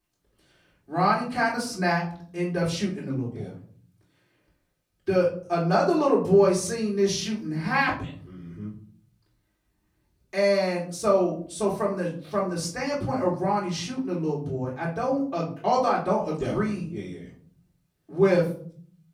Ronnie kind of snapped end up shooting the little boy yep. the another little boy seeing this shooting happen mm-hmm. and so so from the from the standpoint of Ronnie shooting the little boy I don't uh, although I don't agree yeah, yeah. with